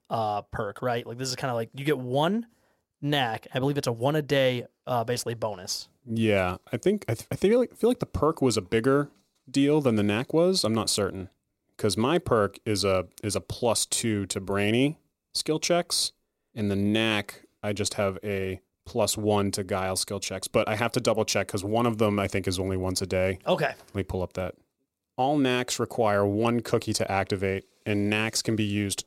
uh, perk, right? Like this is kind of like you get one knack. I believe it's a one a day uh, basically bonus. Yeah, I think I th- I, feel like, I feel like the perk was a bigger deal than the knack was. I'm not certain because my perk is a is a plus two to brainy skill checks, and the knack I just have a plus one to guile skill checks. But I have to double check because one of them I think is only once a day. Okay, let me pull up that all knacks require one cookie to activate, and knacks can be used